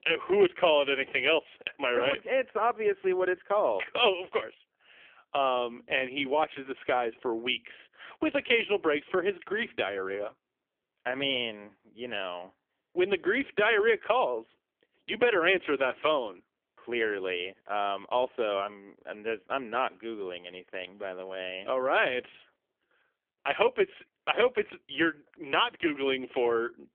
uh, who would call it anything else? Am I right? It's obviously what it's called. Oh, of course. Um, and he watches the skies for weeks, with occasional breaks for his grief diarrhea. I mean, you know, when the grief diarrhea calls, you better answer that phone. Clearly. Um, also, I'm and there's I'm not googling anything by the way. All right. I hope it's. I hope it's. You're not googling for